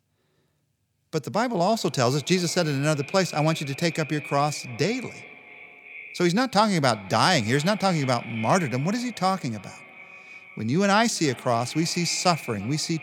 But the Bible also tells us Jesus said in another place, I want you to take up your cross daily. So he's not talking about dying here, he's not talking about martyrdom. What is he talking about? When you and I see a cross, we see suffering, we see